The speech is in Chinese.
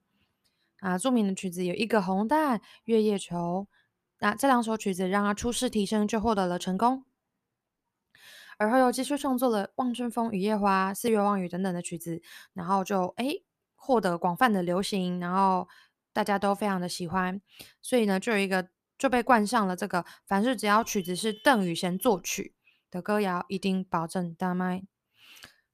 啊，著名的曲子有一个《红蛋，月夜球，那这两首曲子让他初试提升就获得了成功，而后又继续创作了《望春风》《雨夜花》《四月望雨》等等的曲子，然后就哎获、欸、得广泛的流行，然后大家都非常的喜欢，所以呢，就有一个就被冠上了这个，凡是只要曲子是邓雨贤作曲的歌谣，一定保证大卖